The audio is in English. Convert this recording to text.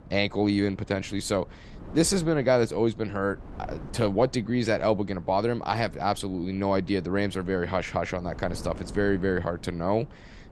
ankle even potentially so this has been a guy that's always been hurt uh, to what degree is that elbow gonna bother him? I have absolutely no idea the Rams are very hush hush on that kind of stuff. It's very very hard to know